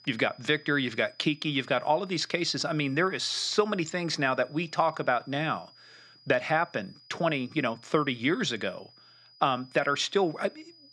you've got Victor, you've got Kiki, you've got all of these cases. I mean, there is so many things now that we talk about now that happened 20, you know, 30 years ago um, that are still— I mean,